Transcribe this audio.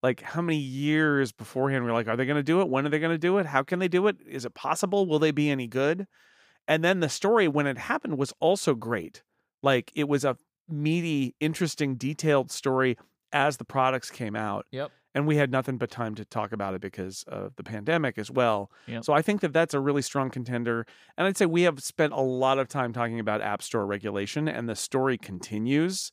Like how many years beforehand we we're like, "Are they going to do it? When are they going to do it? How can they do it? Is it possible? Will they be any good?" And then the story when it happened was also great. Like it was a Meaty, interesting, detailed story as the products came out. Yep. And we had nothing but time to talk about it because of the pandemic as well. Yep. So I think that that's a really strong contender. And I'd say we have spent a lot of time talking about app store regulation, and the story continues.